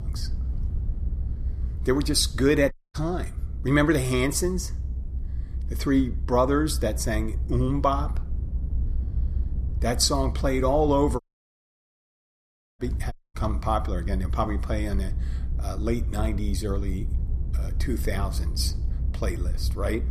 They were just good at time. Remember the Hansons? The three brothers that sang Umbop that song played all over be- hasn't come popular again. they will probably play on a uh, late '90s, early uh, '2000s playlist, right?